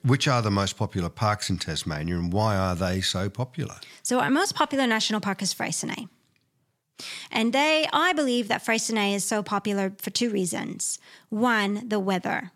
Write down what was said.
which are the most popular parks in tasmania and why are they so popular so our most popular national park is freycinet and they i believe that freycinet is so popular for two reasons one the weather